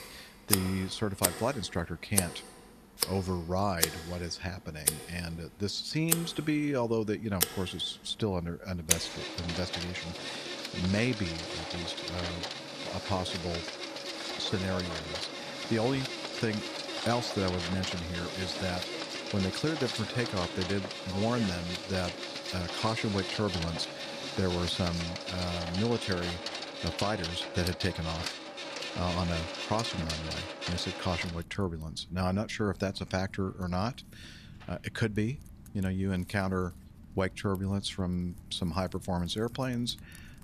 the certified flight instructor can't override what is happening. And this seems to be, although that you know, of course, it's still under an investiga- investigation. Maybe or at least uh, a possible scenario in this. The only thing else that I would mention here is that when they cleared them for takeoff, they did warn them that uh, caution wake turbulence. There were some uh, military. Uh, fighters that had taken off uh, on a crossing runway. And they said, caution wake turbulence. Now, I'm not sure if that's a factor or not. Uh, it could be. You know, you encounter wake turbulence from some high performance airplanes.